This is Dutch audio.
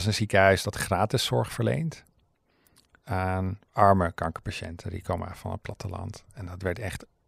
een ziekenhuis dat gratis zorg verleent aan arme kankerpatiënten die komen van het platteland. En dat werd echt